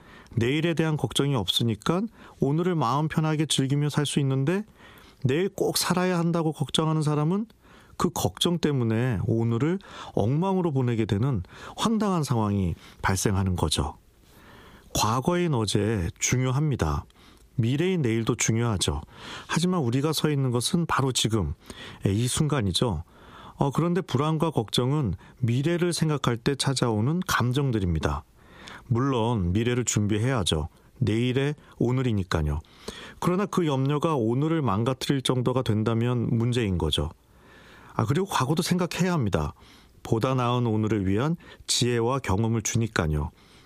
내일에 대한 걱정이 없으니까 오늘을 마음 편하게 즐기며 살수 있는데 내일 꼭 살아야 한다고 걱정하는 사람은 그 걱정 때문에 오늘을 엉망으로 보내게 되는 황당한 상황이 발생하는 거죠. 과거인 어제 중요합니다. 미래의 내일도 중요하죠. 하지만 우리가 서 있는 것은 바로 지금, 이 순간이죠. 그런데 불안과 걱정은 미래를 생각할 때 찾아오는 감정들입니다. 물론 미래를 준비해야죠. 내일의 오늘이니까요. 그러나 그 염려가 오늘을 망가뜨릴 정도가 된다면 문제인 거죠. 아 그리고 과거도 생각해야 합니다. 보다 나은 오늘을 위한 지혜와 경험을 주니까요.